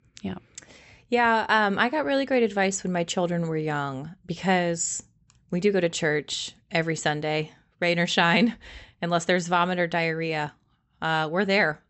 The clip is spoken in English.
Yeah, yeah. Um, I got really great advice when my children were young because we do go to church every Sunday, rain or shine, unless there's vomit or diarrhea. Uh We're there,